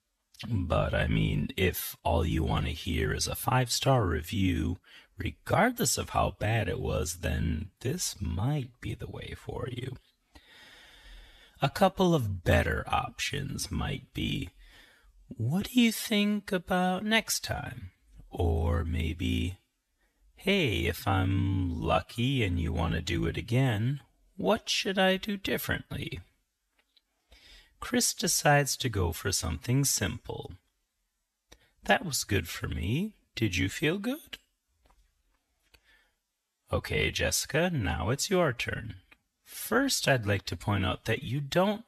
But I mean, if all you want to hear is a five star review, regardless of how bad it was, then this might be the way for you. A couple of better options might be, What do you think about next time? Or maybe, Hey, if I'm lucky and you want to do it again, what should I do differently? Chris decides to go for something simple. That was good for me. Did you feel good? OK, Jessica, now it's your turn. First, I'd like to point out that you don't